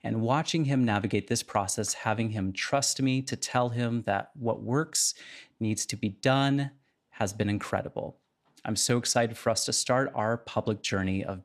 And watching him navigate this process, having him trust me to tell him that what works needs to be done has been incredible. I'm so excited for us to start our public journey of